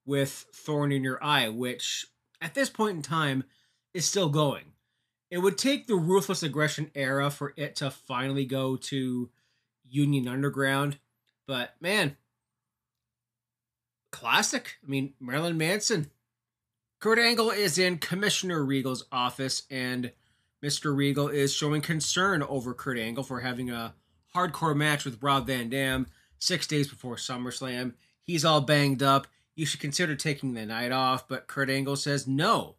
with Thorn in Your Eye, which at this point in time is still going. It would take the Ruthless Aggression era for it to finally go to Union Underground, but man, classic. I mean, Marilyn Manson kurt angle is in commissioner regal's office and mr. regal is showing concern over kurt angle for having a hardcore match with rob van dam six days before summerslam. he's all banged up you should consider taking the night off but kurt angle says no